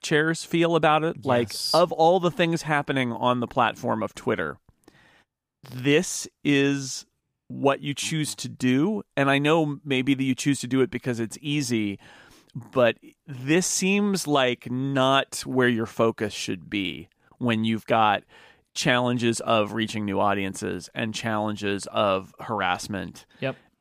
chairs feel about it. Yes. Like, of all the things happening on the platform of Twitter, this is what you choose to do. And I know maybe that you choose to do it because it's easy, but this seems like not where your focus should be. When you've got challenges of reaching new audiences and challenges of harassment, yep,